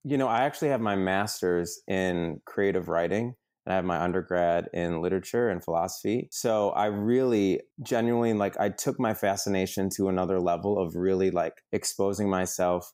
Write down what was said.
You know, i actually have my masters in creative writing and i have my undergrad in literature and philosophy. So i really genuinely like i took my fascination to another level of really like exposing myself